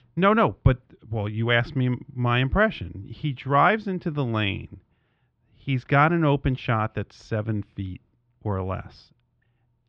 No, no. But, well, you asked me my impression. He drives into the lane, he's got an open shot that's seven feet or less.